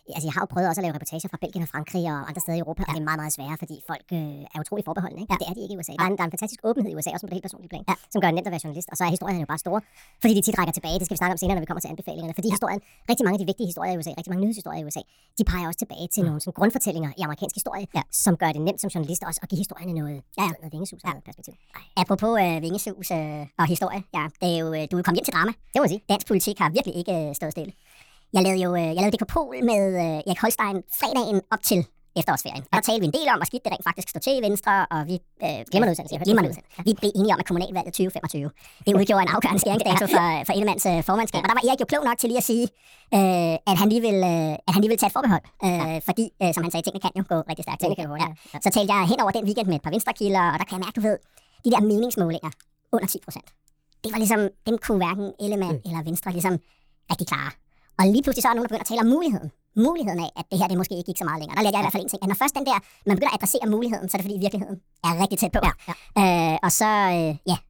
altså Jeg har jo prøvet også at lave reportager fra Belgien og Frankrig og andre steder i Europa, ja. og det er meget, meget sværere, fordi folk øh, er utrolig forbeholdende. Ikke? Ja. Det er de ikke i USA. Ja. Der, er en, der er en fantastisk åbenhed i USA, også på det helt personlige plan, ja. som gør det nemt at være journalist. Og så er historierne jo bare store. Fordi de tit rækker tilbage. Det skal vi snakke om senere, når vi kommer til anbefalingerne. Fordi historien, ja. rigtig mange af de vigtige historier i USA, rigtig mange nyhedshistorier i USA, de peger også tilbage til mm. nogle sådan grundfortællinger i amerikansk historie, ja. som gør det nemt som journalister også at give historierne noget ja, ja. vingesus og ja. noget perspektiv. Ej. Apropos uh, vingesus uh, og historie. Ja, det er jo, uh, du er jo kommet hjem til drama. Det må man sige. Dansk politik har virkelig ikke uh, stået stille. Jeg lavede jo jeg Pol med Erik Holstein fredagen op til efterårsferien. Og ja. der talte vi en del om, hvor skidt det rent faktisk stod til i Venstre, og vi... Uh, jeg Høren, jeg vi, vi, vi blev enige om, at kommunalvalget 2025, det udgjorde en afgørende skæringsdato <hælde for, <hælde for, for Ellemands formandskab. Ja. Og der var Erik jo klog nok til lige at sige, uh, at, han lige ville, uh, at han lige ville tage et forbehold. Ja. Øh, fordi, øh, som han sagde, tingene kan jo gå rigtig stærkt. Tingene kan jo hurtigt, ja. Ja. Ja. Så talte jeg hen over den weekend med et par venstrekilder, og der kan jeg mærke, du ved, de der meningsmålinger under 10%, det var ligesom, dem kunne hverken Ellemann mm. eller Venstre ligesom rigtig klare. Og lige pludselig så er der nogen, der begynder at tale om muligheden. Muligheden af, at det her det måske ikke gik så meget længere. Der lærte jeg i ja. hvert fald en ting, at når først den der, man begynder at adressere muligheden, så er det fordi i virkeligheden, er rigtig tæt på. Ja. Øh, og så, øh, ja,